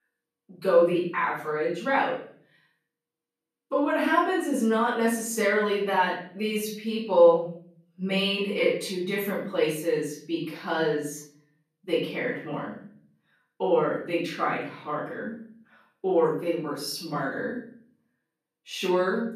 go the average route. But what happens is not necessarily that these people made it to different places because they cared more or they tried harder or they were smarter. Sure,